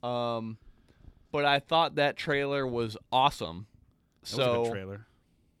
um, but i thought that trailer was awesome it so was a good trailer